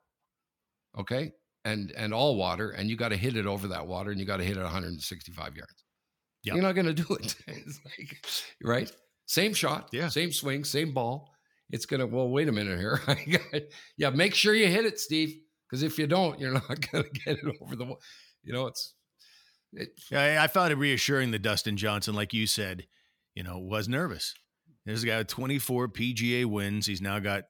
Okay. And, and all water and you got to hit it over that water and you got to hit it 165 yards. Yeah, You're not going to do it. it's like, right. Same shot. Yeah. Same swing, same ball. It's going to, well, wait a minute here. I got yeah. Make sure you hit it, Steve. Cause if you don't, you're not going to get it over the wall. You know, it's, it's- i found it reassuring that dustin johnson, like you said, you know, was nervous. there's a guy with 24 pga wins. he's now got